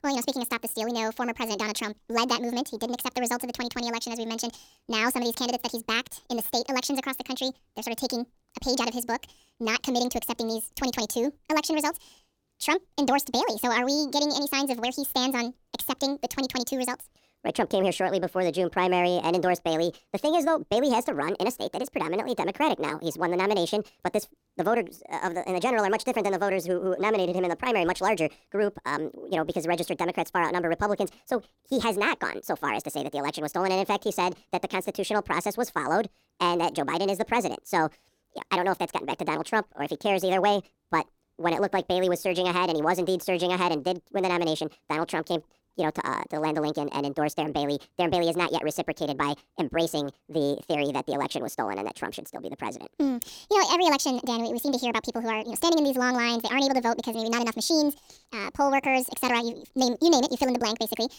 Well, you know, speaking of stop the steal, we know former President Donald Trump led that movement. He didn't accept the results of the 2020 election, as we've mentioned. Now, some of these candidates that he's backed in the state elections across the country, they're sort of taking a page out of his book, not committing to accepting these 2022 election results. Trump endorsed bailey so are we getting any signs of where he stands on accepting the 2022 results right trump came here shortly before the june primary and endorsed bailey the thing is though bailey has to run in a state that is predominantly democratic now he's won the nomination but this the voters of the in the general are much different than the voters who, who nominated him in the primary much larger group um you know because registered democrats far outnumber republicans so he has not gone so far as to say that the election was stolen, and in fact, he said that the constitutional process was followed, and that Joe Biden is the president. So, yeah, I don't know if that's gotten back to Donald Trump or if he cares either way. But when it looked like Bailey was surging ahead, and he was indeed surging ahead and did win the nomination, Donald Trump came, you know, to uh, to the land of Lincoln and endorsed Darren Bailey. Darren Bailey is not yet reciprocated by embracing. The theory that the election was stolen and that Trump should still be the president. Mm. You know, every election, Dan, we, we seem to hear about people who are, you know, standing in these long lines. They aren't able to vote because maybe not enough machines, uh, poll workers, et cetera. You, you name, you name it. You fill in the blank, basically.